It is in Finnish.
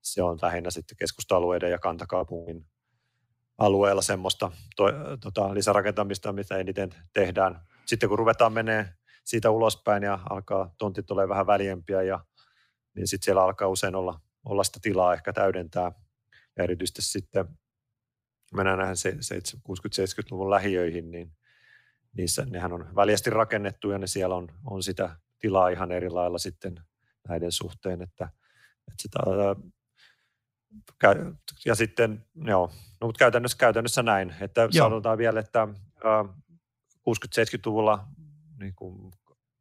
se on lähinnä sitten keskustalueiden ja kantakaupungin alueella semmoista to, tota lisärakentamista, mitä eniten tehdään. Sitten kun ruvetaan menee siitä ulospäin ja alkaa tontit tulee vähän väliempiä, ja, niin sitten siellä alkaa usein olla, olla, sitä tilaa ehkä täydentää. erityisesti sitten, mennään näihin 60-70-luvun lähiöihin, niin niissä, nehän on väljästi rakennettu ja ne siellä on, on sitä tilaa ihan eri lailla sitten näiden suhteen. Että, että ja sitten, joo. no, mutta käytännössä, käytännössä näin, että joo. sanotaan vielä, että uh, 60-70-luvulla niin kuin